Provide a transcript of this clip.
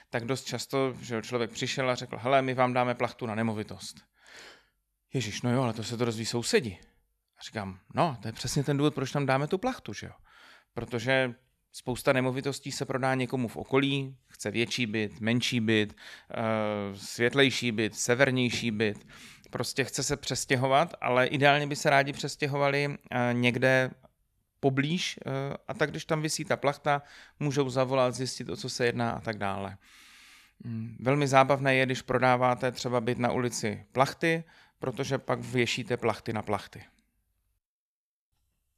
tak dost často že člověk přišel a řekl, hele, my vám dáme plachtu na nemovitost. Ježíš, no jo, ale to se to rozvíjí sousedi. A říkám, no, to je přesně ten důvod, proč tam dáme tu plachtu, že jo. Protože spousta nemovitostí se prodá někomu v okolí, chce větší byt, menší byt, uh, světlejší byt, severnější byt. Prostě chce se přestěhovat, ale ideálně by se rádi přestěhovali uh, někde poblíž a tak, když tam vysí ta plachta, můžou zavolat, zjistit, o co se jedná a tak dále. Velmi zábavné je, když prodáváte třeba byt na ulici plachty, protože pak věšíte plachty na plachty.